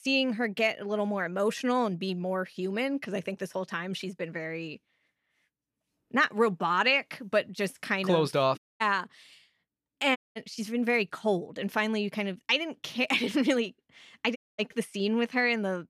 seeing her get a little more emotional and be more human, because I think this whole time she's been very, not robotic, but just kind closed of closed Yeah. And she's been very cold. And finally, you kind of, I didn't care. I didn't really, I didn't like the scene with her in the,